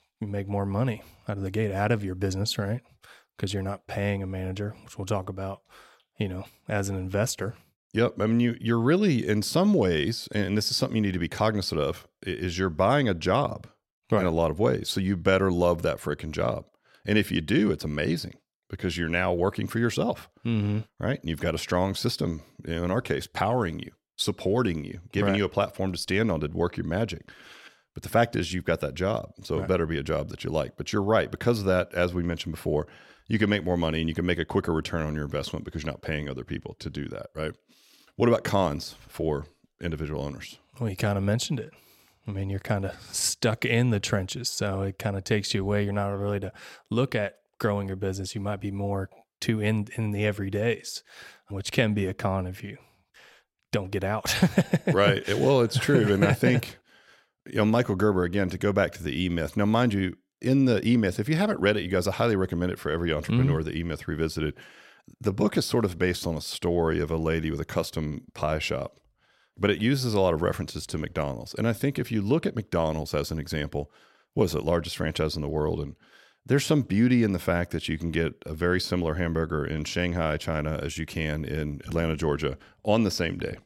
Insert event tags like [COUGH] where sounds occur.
you make more money out of the gate out of your business, right? Cuz you're not paying a manager, which we'll talk about, you know, as an investor. Yep. I mean you you're really in some ways and this is something you need to be cognizant of, is you're buying a job right. in a lot of ways. So you better love that freaking job. And if you do, it's amazing. Because you're now working for yourself, mm-hmm. right? And you've got a strong system, in our case, powering you, supporting you, giving right. you a platform to stand on to work your magic. But the fact is, you've got that job. So right. it better be a job that you like. But you're right. Because of that, as we mentioned before, you can make more money and you can make a quicker return on your investment because you're not paying other people to do that, right? What about cons for individual owners? Well, you kind of mentioned it. I mean, you're kind of stuck in the trenches. So it kind of takes you away. You're not really to look at. Growing your business, you might be more to in in the everyday's, which can be a con if you don't get out. [LAUGHS] right. Well, it's true, and I think, you know, Michael Gerber again to go back to the E Myth. Now, mind you, in the E Myth, if you haven't read it, you guys, I highly recommend it for every entrepreneur. Mm-hmm. The E Myth Revisited. The book is sort of based on a story of a lady with a custom pie shop, but it uses a lot of references to McDonald's. And I think if you look at McDonald's as an example, was it largest franchise in the world and there's some beauty in the fact that you can get a very similar hamburger in Shanghai, China, as you can in Atlanta, Georgia, on the same day,